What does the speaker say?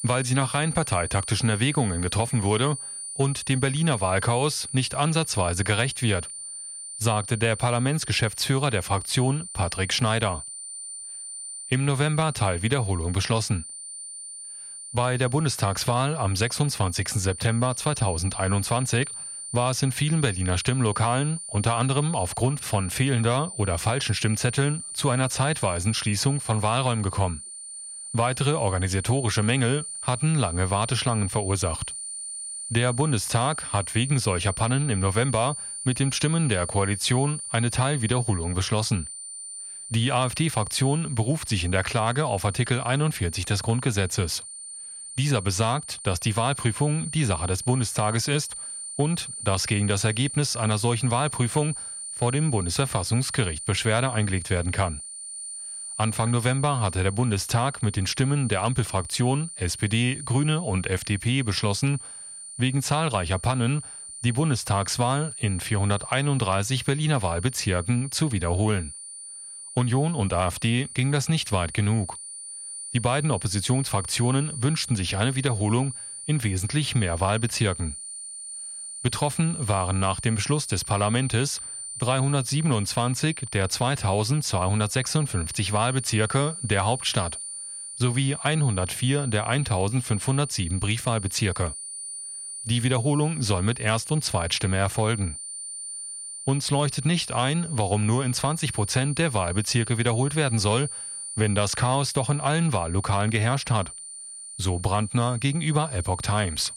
weil sie nach rein parteitaktischen Erwägungen getroffen wurde, und dem Berliner Wahlkaus nicht ansatzweise gerecht wird, sagte der Parlamentsgeschäftsführer der Fraktion Patrick Schneider. Im November Teilwiederholung beschlossen. Bei der Bundestagswahl am 26. September 2021 war es in vielen Berliner Stimmlokalen, unter anderem aufgrund von fehlender oder falschen Stimmzetteln, zu einer zeitweisen Schließung von Wahlräumen gekommen. Weitere organisatorische Mängel hatten lange Warteschlangen verursacht. Der Bundestag hat wegen solcher Pannen im November mit den Stimmen der Koalition eine Teilwiederholung beschlossen. Die AfD-Fraktion beruft sich in der Klage auf Artikel 41 des Grundgesetzes. Dieser besagt, dass die Wahlprüfung die Sache des Bundestages ist und dass gegen das Ergebnis einer solchen Wahlprüfung vor dem Bundesverfassungsgericht Beschwerde eingelegt werden kann. Anfang November hatte der Bundestag mit den Stimmen der Ampelfraktion SPD, Grüne und FDP beschlossen, Wegen zahlreicher Pannen die Bundestagswahl in 431 Berliner Wahlbezirken zu wiederholen. Union und AfD ging das nicht weit genug. Die beiden Oppositionsfraktionen wünschten sich eine Wiederholung in wesentlich mehr Wahlbezirken. Betroffen waren nach dem Beschluss des Parlamentes 327 der 2.256 Wahlbezirke der Hauptstadt sowie 104 der 1.507 Briefwahlbezirke. Die Wiederholung soll mit Erst- und Zweitstimme erfolgen. Uns leuchtet nicht ein, warum nur in 20% der Wahlbezirke wiederholt werden soll, wenn das Chaos doch in allen Wahllokalen geherrscht hat. So Brandner gegenüber Epoch Times.